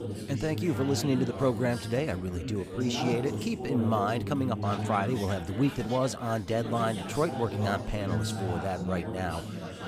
and thank you for listening to the program today. I really do appreciate it. Keep in mind, coming up on Friday, we'll have the week that was on deadline. Detroit working on panelists for that right now.